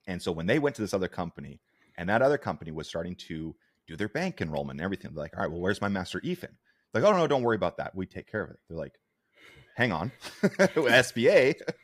and so when they went to this other company and that other company was starting to do their bank enrollment and everything they're like all right well where's my master ethan like oh no, no don't worry about that we take care of it they're like hang on sba